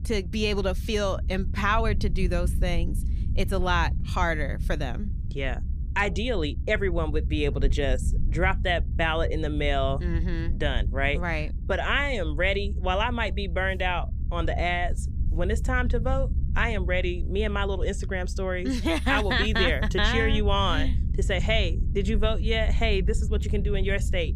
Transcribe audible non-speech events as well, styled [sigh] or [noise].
to be able to feel empowered to do those things, it's a lot harder for them. Yeah ideally everyone would be able to just drop that ballot in the mail mm-hmm. done right right but i am ready while i might be burned out on the ads when it's time to vote i am ready me and my little instagram stories [laughs] i will be there to cheer you on to say hey did you vote yet hey this is what you can do in your